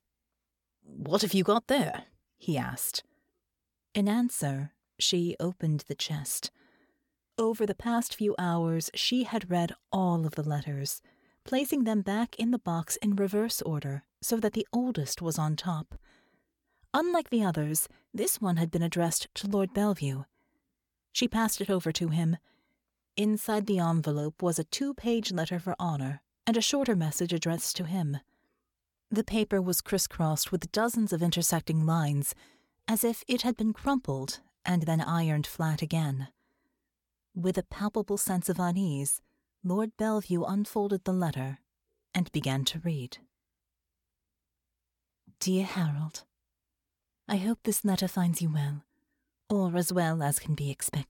What have you got there? he asked. In answer, she opened the chest. Over the past few hours she had read all of the letters, placing them back in the box in reverse order so that the oldest was on top unlike the others this one had been addressed to lord bellevue she passed it over to him inside the envelope was a two page letter for honor and a shorter message addressed to him the paper was crisscrossed with dozens of intersecting lines as if it had been crumpled and then ironed flat again. with a palpable sense of unease lord bellevue unfolded the letter and began to read dear harold. I hope this letter finds you well, or as well as can be